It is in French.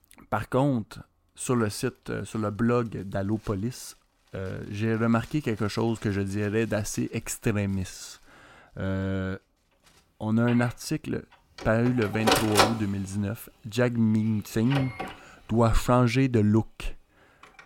par contre, sur le site, euh, sur le blog d'Allopolis, euh, j'ai remarqué quelque chose que je dirais d'assez extrémiste. Euh, on a un article paru le 23 août 2019. Jack ming doit changer de look. Euh,